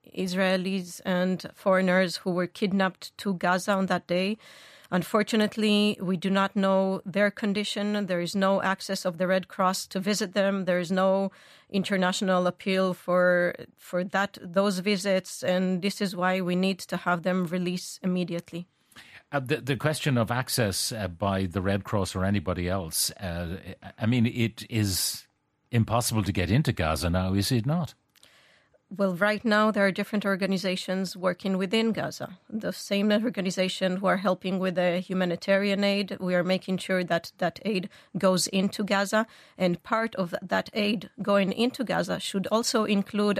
israelis and foreigners who were kidnapped to gaza on that day unfortunately we do not know their condition there is no access of the red cross to visit them there's no international appeal for for that those visits and this is why we need to have them released immediately uh, the, the question of access uh, by the red cross or anybody else uh, i mean it is impossible to get into gaza now is it not well right now there are different organizations working within gaza the same organization who are helping with the humanitarian aid we are making sure that that aid goes into gaza and part of that aid going into gaza should also